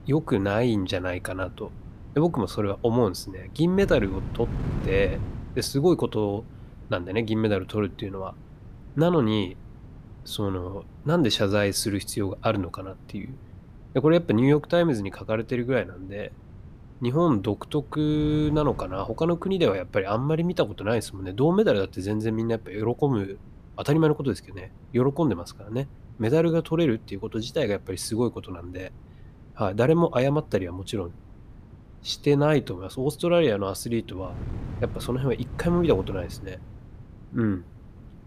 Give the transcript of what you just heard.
良くないんじゃないかなと。で僕もそれは思うんですね。銀メダルを取って、ですごいことなんだよね。銀メダルを取るっていうのは。なのに、その、なんで謝罪する必要があるのかなっていうで。これやっぱニューヨークタイムズに書かれてるぐらいなんで、日本独特なのかな。他の国ではやっぱりあんまり見たことないですもんね。銅メダルだって全然みんなやっぱ喜ぶ。当たり前のことですけどね。喜んでますからね。メダルが取れるっていうこと自体がやっぱりすごいことなんで、はい、誰も謝ったりはもちろんしてないと思います。オーストラリアのアスリートは、やっぱその辺は一回も見たことないですね。うん